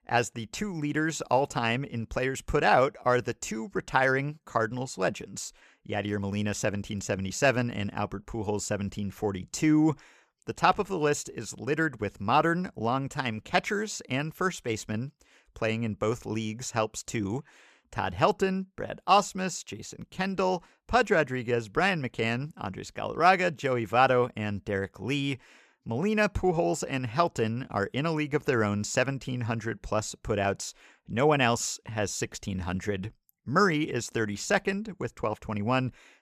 as the two leaders all time in players put out are the two retiring Cardinals legends." Yadier Molina, 1777, and Albert Pujols, 1742. The top of the list is littered with modern, long-time catchers and first basemen. Playing in both leagues helps, too. Todd Helton, Brad Osmus, Jason Kendall, Pudge Rodriguez, Brian McCann, Andres Galarraga, Joey Vado, and Derek Lee. Molina, Pujols, and Helton are in a league of their own, 1,700-plus putouts. No one else has 1,600 Murray is thirty second with twelve twenty one.